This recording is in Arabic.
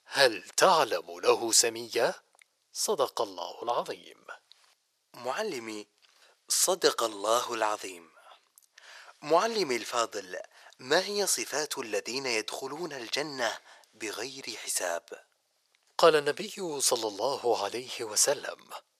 "هل تعلم له سمية؟" صدق الله العظيم. معلمي صدق الله العظيم. معلمي الفاضل ما هي صفات الذين يدخلون الجنة بغير حساب؟ قال النبي صلى الله عليه وسلم: